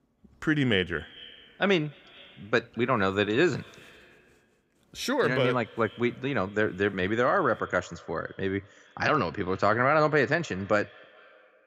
Pretty major. I mean, but we don't know that it isn't. Sure, you know but I mean? like, like we, you know, there, there, maybe there are repercussions for it. Maybe I don't know what people are talking about. I don't pay attention, but